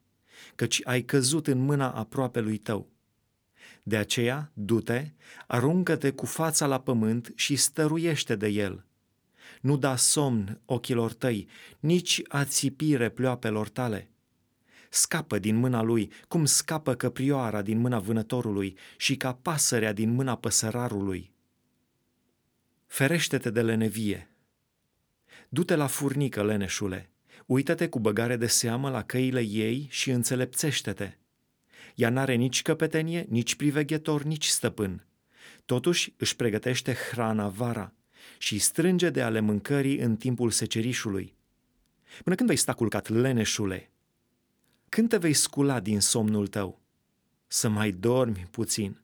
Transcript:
căci ai căzut în mâna aproapelui tău. De aceea, du-te, aruncă-te cu fața la pământ și stăruiește de el nu da somn ochilor tăi, nici ațipire pleoapelor tale. Scapă din mâna lui, cum scapă căprioara din mâna vânătorului și ca pasărea din mâna păsărarului. Ferește-te de lenevie. Du-te la furnică, leneșule. Uită-te cu băgare de seamă la căile ei și înțelepțește-te. Ea n-are nici căpetenie, nici priveghetor, nici stăpân. Totuși își pregătește hrana vara și strânge de ale mâncării în timpul secerișului. Până când vei sta culcat, leneșule? Când te vei scula din somnul tău? Să mai dormi puțin,